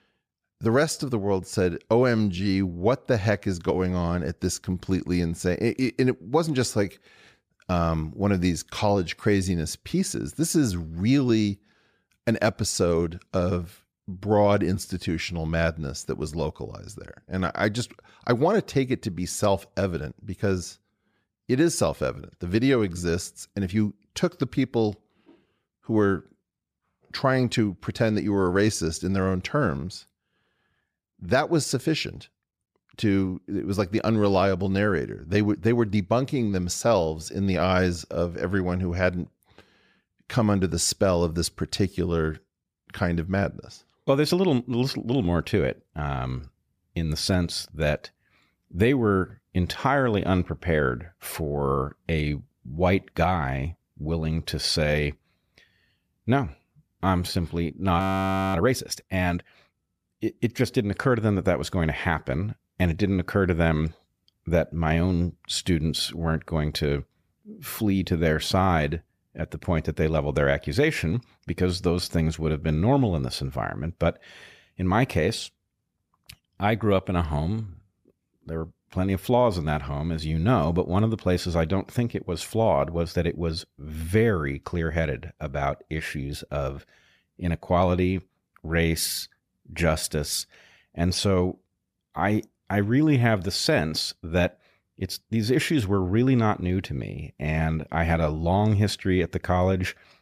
the rest of the world said omg what the heck is going on at this completely insane and it wasn't just like um, one of these college craziness pieces this is really an episode of broad institutional madness that was localized there and i just i want to take it to be self-evident because it is self-evident the video exists and if you took the people who were trying to pretend that you were a racist in their own terms that was sufficient to it was like the unreliable narrator they were they were debunking themselves in the eyes of everyone who hadn't come under the spell of this particular kind of madness well, there's a little little more to it um in the sense that they were entirely unprepared for a white guy willing to say, "No, I'm simply not a racist and it just didn't occur to them that that was going to happen. And it didn't occur to them that my own students weren't going to flee to their side at the point that they leveled their accusation, because those things would have been normal in this environment. But in my case, I grew up in a home. There were plenty of flaws in that home, as you know. But one of the places I don't think it was flawed was that it was very clear headed about issues of inequality, race justice and so i i really have the sense that it's these issues were really not new to me and i had a long history at the college